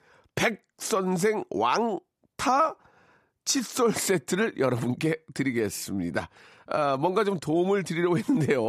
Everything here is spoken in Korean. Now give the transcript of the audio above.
백선생 왕타 칫솔 세트를 여러분께 드리겠습니다. 아, 뭔가 좀 도움을 드리려고 했는데요.